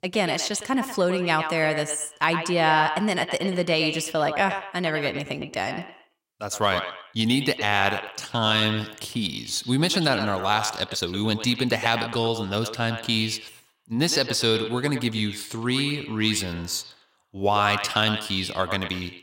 again, it's just kind of floating out there, this idea. And then at the end of the day, you just feel like, oh, I never get anything done. That's right. You need to add time keys. We mentioned that in our last episode. We went deep into habit goals and those time keys. In this episode, we're going to give you three reasons why time keys are going to be